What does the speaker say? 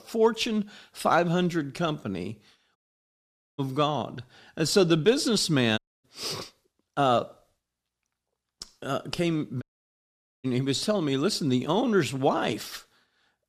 Fortune 500 company of God. And so the businessman, uh, uh, came back and he was telling me, Listen, the owner's wife